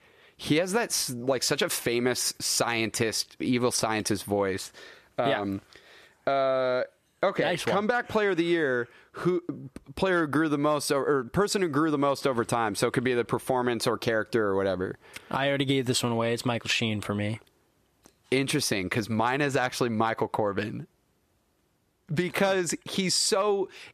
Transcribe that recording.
he has that like such a famous scientist, evil scientist voice. Um, yeah. Uh, okay, nice comeback one. player of the year. Who player who grew the most, or, or person who grew the most over time? So it could be the performance or character or whatever. I already gave this one away. It's Michael Sheen for me. Interesting, because mine is actually Michael Corbin. Because he's so,